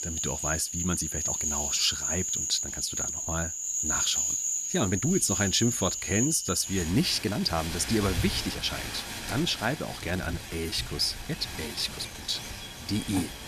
damit du auch weißt, wie man sie vielleicht auch genau schreibt und dann kannst du da noch mal nachschauen. Ja, und wenn du jetzt noch ein Schimpfwort kennst, das wir nicht genannt haben, das dir aber wichtig erscheint, dann schreibe auch gerne an echkus@echkus.de.